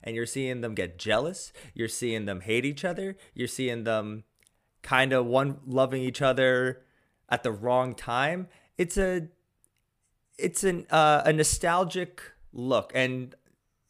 and you're seeing them get jealous you're seeing them hate each other you're seeing them kind of one loving each other at the wrong time it's a it's an, uh, a nostalgic look and